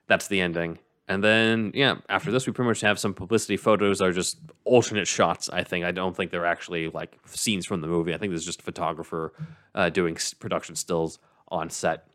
that's the ending, and then yeah, after this, we pretty much have some publicity photos, are just alternate shots. I think I don't think they're actually like f- scenes from the movie. I think there's just a photographer uh, doing s- production stills on set.